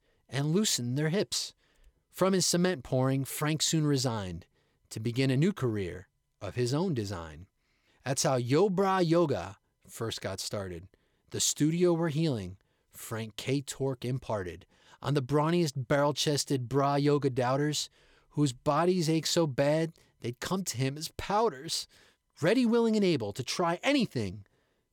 and loosen their hips from his cement pouring frank soon resigned to begin a new career of his own design that's how Yo Bra Yoga first got started. The studio were healing, Frank K. Tork imparted on the brawniest barrel chested bra yoga doubters, whose bodies ache so bad they'd come to him as powders. Ready, willing, and able to try anything